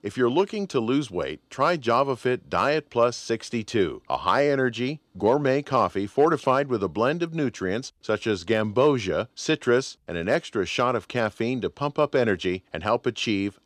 if you're looking to lose weight try javafit diet plus 62 a high energy gourmet coffee fortified with a blend of nutrients such as gambogia citrus and an extra shot of caffeine to pump up energy and help achieve